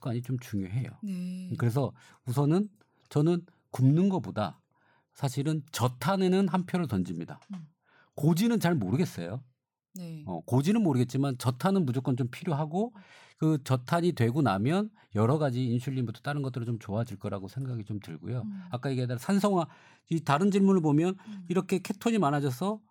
좀 중요해요. 네. 그래서 우선은 저는 굽는 것보다 사실은 저탄에는 한 표를 던집니다 고지는 잘 모르겠어요 네. 어, 고지는 모르겠지만 저탄은 무조건 좀 필요하고 네. 그 저탄이 되고 나면 여러 가지 인슐린부터 다른 것들은좀 좋아질 거라고 생각이 좀 들고요 음. 아까 얘기하다 산성화 이 다른 질문을 보면 음. 이렇게 케톤이 많아져서